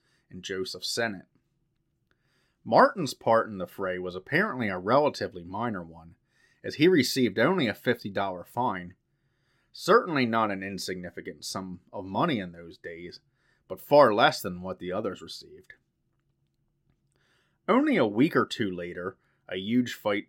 and Joseph Sennett. Martin's part in the fray was apparently a relatively minor one. As he received only a $50 fine, certainly not an insignificant sum of money in those days, but far less than what the others received. Only a week or two later, a huge fight